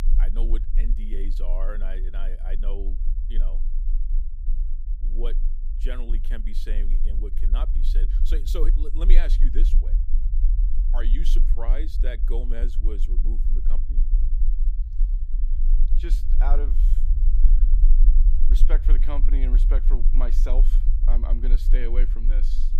I know what NDAs are, and I and I, I know you know what generally can be said and what cannot be said. So so let me ask you this way: Are you surprised that Gomez was removed from the company? Just out of respect for the company and respect for myself, I'm I'm gonna stay away from this.